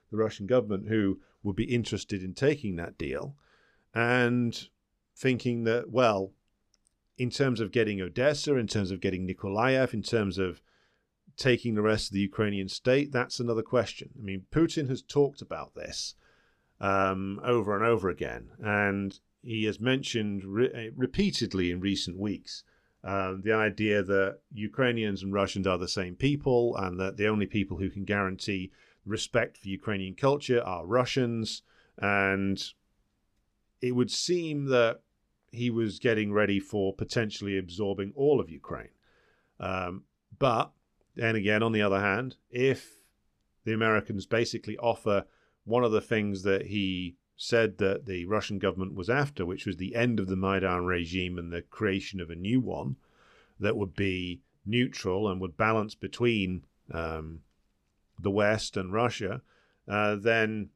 the Russian government who would be interested in taking that deal and thinking that, well, in terms of getting Odessa, in terms of getting Nikolaev, in terms of taking the rest of the Ukrainian state, that's another question. I mean, Putin has talked about this um, over and over again, and he has mentioned re- repeatedly in recent weeks. Uh, the idea that Ukrainians and Russians are the same people, and that the only people who can guarantee respect for Ukrainian culture are Russians. And it would seem that he was getting ready for potentially absorbing all of Ukraine. Um, but then again, on the other hand, if the Americans basically offer one of the things that he Said that the Russian government was after, which was the end of the Maidan regime and the creation of a new one that would be neutral and would balance between um, the West and Russia, uh, then